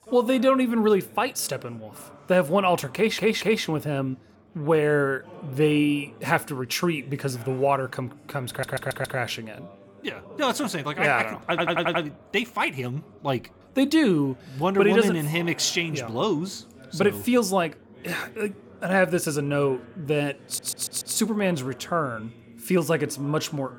well, they don't even really fight Steppenwolf. They have one altercation with him, where they have to retreat because of the water com- comes crashing in. Yeah, no, that's what I'm saying. Like, yeah, I, I, I, I, don't could, know. I they fight him, like they do. Wonder but Woman he and him exchange yeah. blows, so. but it feels like. And I have this as a note that Superman's return. Feels like it's much more